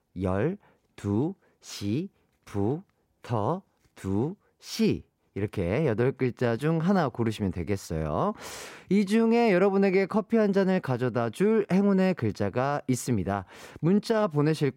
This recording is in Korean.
열두시 부터 두시 C 이렇게 여덟 글자 중 하나 고르시면 되겠어요. 이 중에 여러분에게 커피 한 잔을 가져다 줄 행운의 글자가 있습니다. 문자